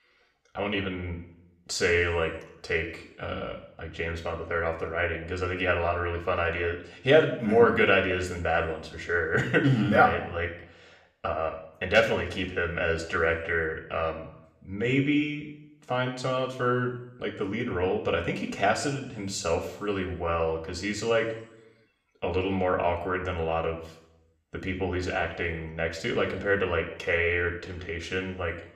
i won't even say like take uh like james bond the third off the writing because i think he had a lot of really fun ideas he had more good ideas than bad ones for sure yeah. right like uh and definitely keep him as director um maybe find someone else for like the lead role but i think he casted himself really well because he's like a little more awkward than a lot of the people he's acting next to like compared to like k or temptation like